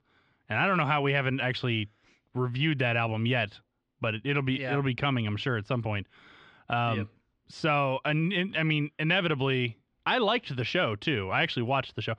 and I don't know how we haven't actually reviewed that album yet. But it, it'll be yeah. it'll be coming, I'm sure, at some point. Um, yep. So, and, and I mean, inevitably, I liked the show too. I actually watched the show.